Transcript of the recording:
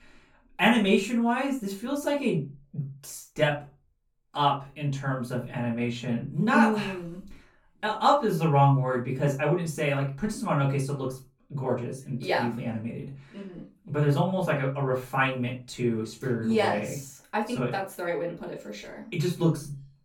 Animation-wise, this feels like a step up in terms of animation. Not mm. now, up is the wrong word because I wouldn't say like Princess Mononoke okay, still so looks gorgeous and yeah. beautifully animated. Mm-hmm. But there's almost like a, a refinement to spiritual Yes. Away. I think so that's it, the right way to put it for sure. It just looks